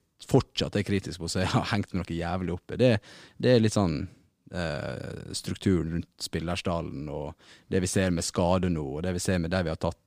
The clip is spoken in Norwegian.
fortsatt er kritisk på, som jeg har hengt med noe jævlig opp i, det, det er litt sånn eh, strukturen rundt spillerstallen og det vi ser med skade nå, og det vi ser med dem vi har tatt